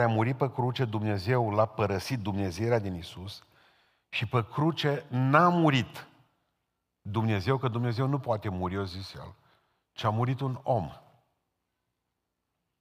a murit pe cruce, Dumnezeu l-a părăsit Dumnezeirea din Isus. și pe cruce n-a murit Dumnezeu, că Dumnezeu nu poate muri, o zis el, ci a murit un om,